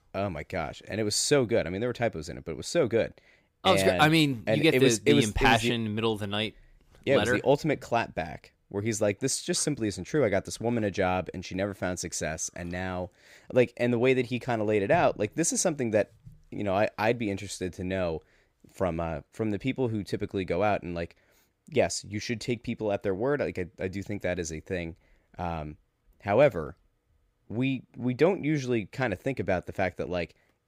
Oh, my gosh. And it was so good. I mean, there were typos in it, but it was so good. Oh, and, it's I mean, you and get and the, was, the was, impassioned middle-of-the-night yeah, letter. It was the ultimate clapback where he's like, this just simply isn't true. I got this woman a job, and she never found success. And now, like, and the way that he kind of laid it out, like, this is something that, you know, I, I'd be interested to know. From uh, from the people who typically go out and like, yes, you should take people at their word. like I, I do think that is a thing. Um, however, we we don't usually kind of think about the fact that like